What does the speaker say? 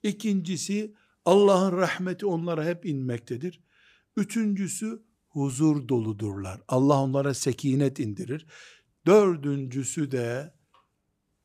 İkincisi Allah'ın rahmeti onlara hep inmektedir. Üçüncüsü huzur doludurlar. Allah onlara sekinet indirir. Dördüncüsü de